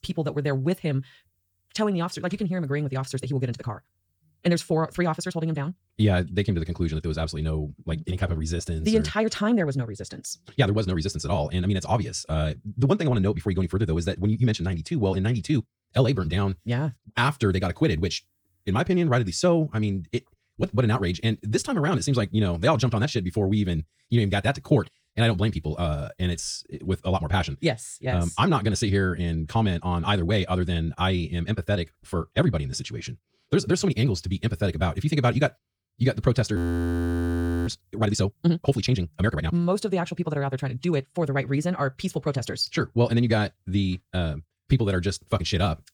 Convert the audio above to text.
people that were there with him, telling the officer Like you can hear him agreeing with the officers that he will get into the car, and there's four three officers holding him down yeah they came to the conclusion that there was absolutely no like any type of resistance the or... entire time there was no resistance yeah there was no resistance at all and i mean it's obvious uh the one thing i want to note before you go any further though is that when you, you mentioned 92 well in 92 la burnt down yeah after they got acquitted which in my opinion rightly so i mean it what what an outrage. And this time around, it seems like, you know, they all jumped on that shit before we even, you know, even got that to court. And I don't blame people. Uh, and it's with a lot more passion. Yes. Yes. Um, I'm not gonna sit here and comment on either way, other than I am empathetic for everybody in this situation. There's there's so many angles to be empathetic about. If you think about it, you got you got the protesters, rightly so. Mm-hmm. Hopefully, changing America right now. Most of the actual people that are out there trying to do it for the right reason are peaceful protesters. Sure. Well, and then you got the uh, people that are just fucking shit up.